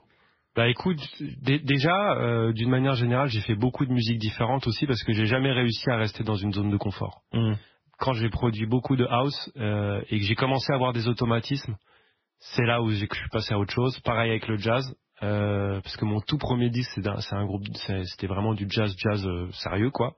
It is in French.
Bah écoute, d- déjà, euh, d'une manière générale, j'ai fait beaucoup de musiques différentes aussi parce que j'ai jamais réussi à rester dans une zone de confort. Mmh. Quand j'ai produit beaucoup de house euh, et que j'ai commencé à avoir des automatismes, c'est là où je suis passé à autre chose. Pareil avec le jazz. Parce que mon tout premier disque, c'est, c'est un groupe, c'est, c'était vraiment du jazz, jazz sérieux, quoi. Mmh.